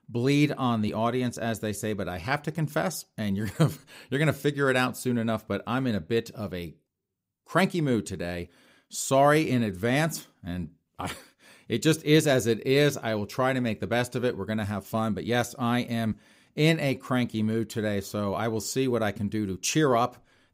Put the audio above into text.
bleed on the audience, as they say. But I have to confess, and you're gonna, you're going to figure it out soon enough. But I'm in a bit of a cranky mood today. Sorry in advance, and I, it just is as it is. I will try to make the best of it. We're going to have fun, but yes, I am in a cranky mood today. So I will see what I can do to cheer up.